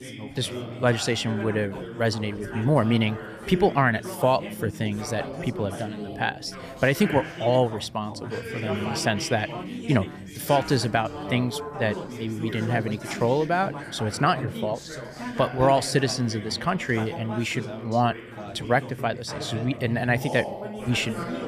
this legislation would have resonated with me more, meaning people aren't at fault for things that people have done in the past. But I think we're all responsible for them in the sense that, you know, the fault is about things that maybe we didn't have any control about. So it's not your fault. But we're all citizens of this country and we should want to rectify those things. We, and, and I think that we should,